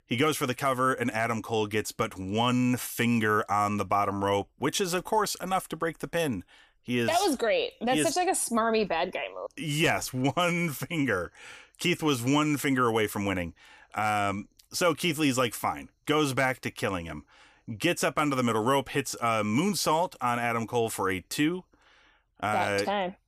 he goes for the cover and Adam Cole gets but one finger on the bottom rope which is of course enough to break the pin. He is That was great. That's such is, like a smarmy bad guy move. Yes, one finger. Keith was one finger away from winning. Um, so Keith Lee's like fine. Goes back to killing him. Gets up onto the middle rope, hits a moonsault on Adam Cole for a 2. That uh, time